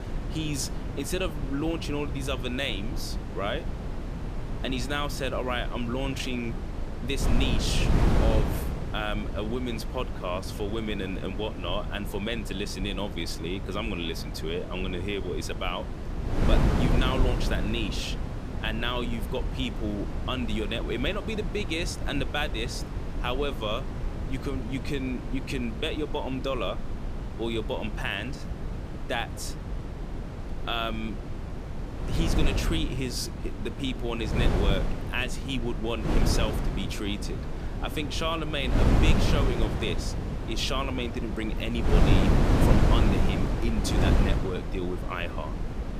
he's instead of launching all of these other names right and he's now said all right i'm launching this niche of um a women's podcast for women and, and whatnot and for men to listen in obviously because i'm going to listen to it i'm going to hear what it's about but you've now launched that niche and now you've got people under your network. It may not be the biggest and the baddest. However, you can, you can, you can bet your bottom dollar or your bottom pand that um, he's gonna treat his the people on his network as he would want himself to be treated. I think Charlemagne, a big showing of this is Charlemagne didn't bring anybody from under him into that network deal with iHeart.